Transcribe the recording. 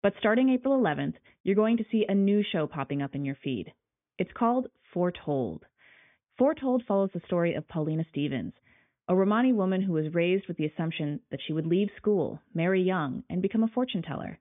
but starting April 11th, you're going to see a new show popping up in your feed. It's called Foretold. Foretold follows the story of Paulina Stevens, a Romani woman who was raised with the assumption that she would leave school, marry young, and become a fortune teller.